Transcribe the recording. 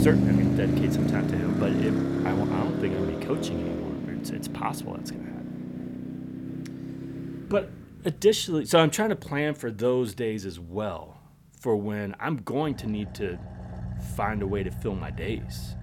I'm going to dedicate some time to him. But it, I, w- I don't think I'm going to be coaching anymore. It's, it's possible that's going to happen. But additionally, so I'm trying to plan for those days as well for when I'm going to need to find a way to fill my days.